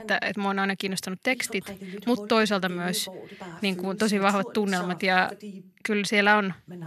että mua on aina kiinnostanut tekstit, mutta toisaalta myös niin kuin, tosi vahvat tunnelmat ja kyllä siellä on,